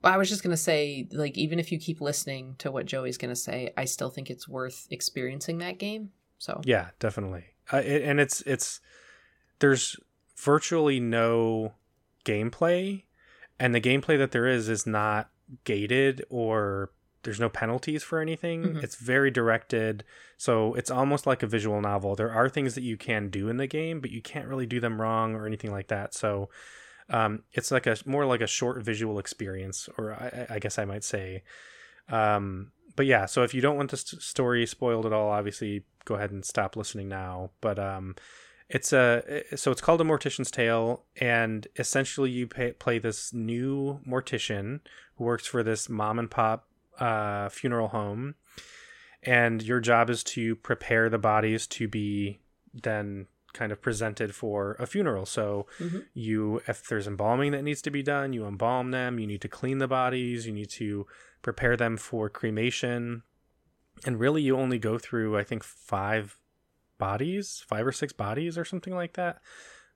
I was just going to say like even if you keep listening to what Joey's going to say I still think it's worth experiencing that game. So Yeah, definitely. Uh, it, and it's it's there's virtually no gameplay and the gameplay that there is is not gated or there's no penalties for anything. Mm-hmm. It's very directed. So it's almost like a visual novel. There are things that you can do in the game, but you can't really do them wrong or anything like that. So um, it's like a more like a short visual experience, or I, I guess I might say. Um, but yeah, so if you don't want the story spoiled at all, obviously go ahead and stop listening now. But um it's a so it's called a Mortician's Tale, and essentially you pay, play this new mortician who works for this mom and pop uh, funeral home, and your job is to prepare the bodies to be then kind of presented for a funeral so mm-hmm. you if there's embalming that needs to be done you embalm them you need to clean the bodies you need to prepare them for cremation and really you only go through i think five bodies five or six bodies or something like that